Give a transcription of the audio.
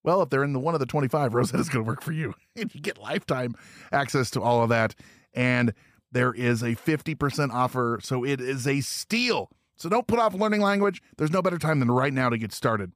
well if they're in the one of the 25 rosetta's gonna work for you if you get lifetime access to all of that and there is a 50% offer so it is a steal so don't put off learning language there's no better time than right now to get started